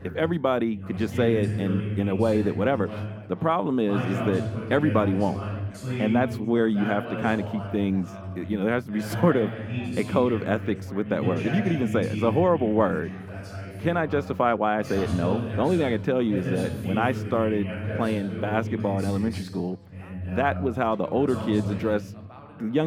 if everybody could just say it in, in a way that whatever. The problem is, is that everybody won't, and that's where you have to kind of keep things. You know, there has to be sort of a code of ethics with that word. If you could even say it, it's a horrible word, can I justify why I say it? No. The only thing I can tell you is that when I started playing basketball in elementary school, that was how the older kids addressed the